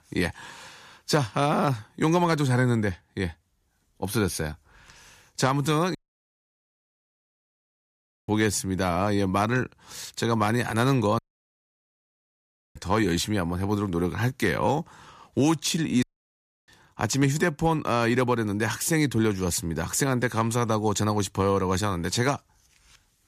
예. 자, 아, 용감한 가족 잘 했는데. 예. 없어졌어요. 자 아무튼 보겠습니다. 예 말을 제가 많이 안 하는 건예 예더 열심히 한번 해보도록 노력을 할게요. 아침에 휴대폰 잃어버렸는데 학생이 돌려주었습니다. 학생한테 감사하다고 전하고 싶어요라고 하셨는데 제가